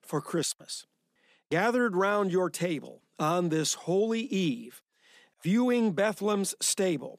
for Christmas. Gathered round your table on this holy eve, viewing Bethlehem's stable,